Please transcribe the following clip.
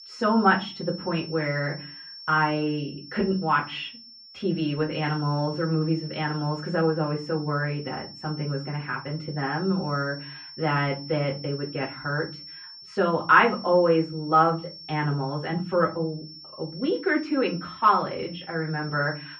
so much to the point where i couldn't watch tv with animals or movies with animals because i was always so worried that something was going to happen to them or that that they would get hurt so, I've always loved animals. And for a, a week or two in college, I remember